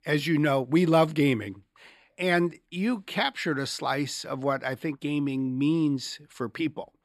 as you know, we love gaming. And you captured a slice of what I think gaming means for people